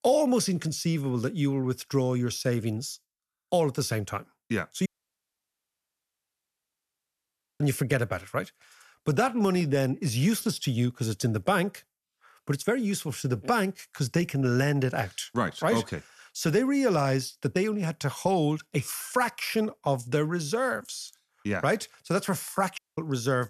almost inconceivable that you will withdraw your savings all at the same time. Yeah. So you and you forget about it, right? But that money then is useless to you because it's in the bank, but it's very useful to the bank because they can lend it out. Right. Right. Okay. So they realized that they only had to hold a fraction of their reserves. Yeah. Right. So that's where fractional reserve